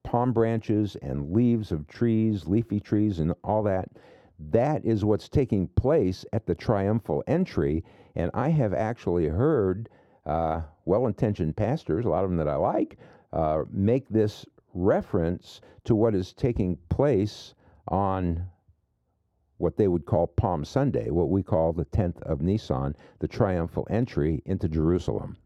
Palm branches and leaves of trees, leafy trees, and all that. That is what's taking place at the triumphal entry. And I have actually heard uh, well intentioned pastors, a lot of them that I like, uh, make this reference to what is taking place on what they would call Palm Sunday, what we call the 10th of Nisan, the triumphal entry into Jerusalem.